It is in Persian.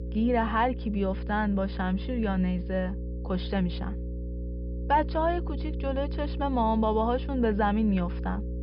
گیر هر کی بیفتن با شمشیر یا نیزه کشته میشن. بچه های کوچیک جلوی چشم مام باباهاشون به زمین میفتن.